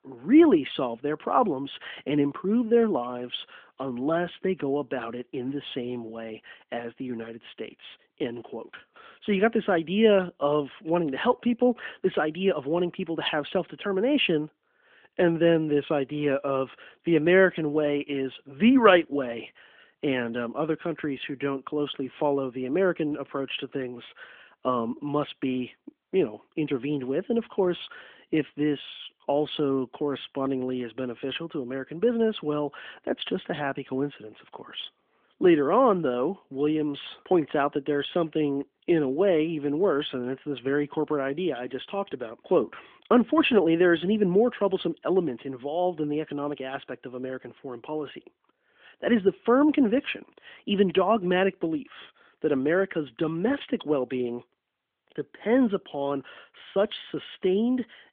really solve their problems and improve their lives unless they go about it in the same way as the united states. End quote. so you got this idea of wanting to help people, this idea of wanting people to have self-determination, and then this idea of the american way is the right way, and um, other countries who don't closely follow the american approach to things um, must be, you know, intervened with. and of course, if this, also, correspondingly as beneficial to American business, well, that's just a happy coincidence, of course. Later on, though, Williams points out that there's something, in a way, even worse, and it's this very corporate idea I just talked about. Quote Unfortunately, there is an even more troublesome element involved in the economic aspect of American foreign policy. That is the firm conviction, even dogmatic belief, that America's domestic well being. Depends upon such sustained,